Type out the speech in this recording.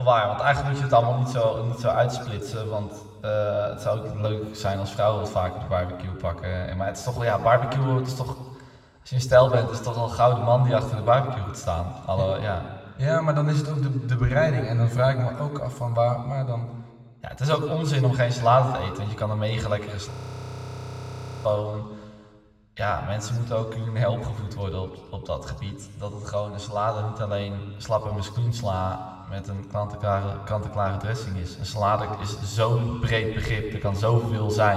waar, want eigenlijk moet je het allemaal niet zo, niet zo uitsplitsen, want uh, het zou ook leuk zijn als vrouwen wat vaker de barbecue pakken. Maar het is toch wel, ja, barbecue, het is toch, als je in stijl bent, is het is toch al gauw de man die achter de barbecue gaat staan, Alle, ja. ja. Ja, maar dan is het ook de, de bereiding. En dan vraag ik me ook af van waar, maar dan. Ja, het is ook onzin om geen salade te eten. Want je kan een mega lekkere salade gewoon. Ja, mensen moeten ook culinaire opgevoed worden op, op dat gebied. Dat het gewoon een salade niet alleen slappe mesclun-sla met een krantenklare dressing is. Een salade is zo'n breed begrip. Er kan zoveel